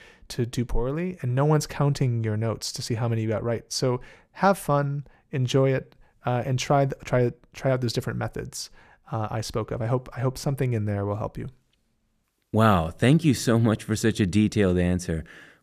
to do poorly, and no one's counting your notes to see how many you got right. So have fun, enjoy it, uh, and try the, try try out those different methods uh, I spoke of. I hope I hope something in there will help you. Wow! Thank you so much for such a detailed answer